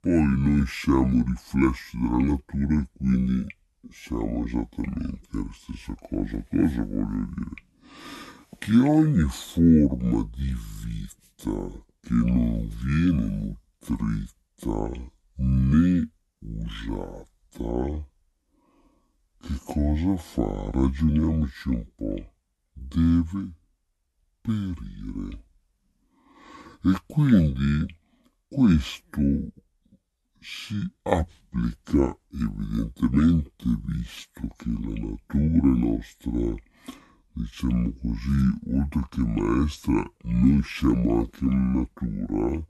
noi siamo riflessi della natura e quindi siamo esattamente la stessa cosa. Cosa voglio dire? Che ogni forma di vita che non viene nutrita né usata, che cosa fa? Ragioniamoci un po'. Deve perire. E quindi questo. Si applica evidentemente, visto che la natura è nostra, diciamo così, oltre che maestra, noi siamo anche natura.